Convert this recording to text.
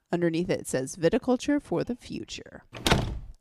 Underneath it says viticulture for the future.